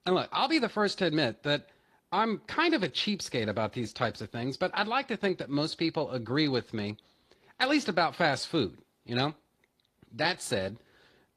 and look i'll be the first to admit that i'm kind of a cheapskate about these types of things but i'd like to think that most people agree with me at least about fast food you know that said